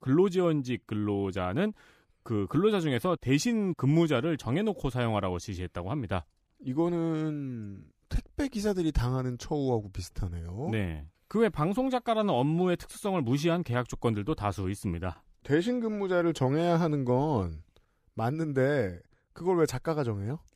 근로지원직 근로자는 그 근로자 중에서 대신 근무자를 정해놓고 사용하라고 지시했다고 합니다. 이거는... 택배 기사들이 당하는 처우하고 비슷하네요. 네. 그외 방송 작가라는 업무의 특수성을 무시한 계약 조건들도 다수 있습니다. 대신 근무자를 정해야 하는 건 맞는데 그걸 왜 작가가 정해요?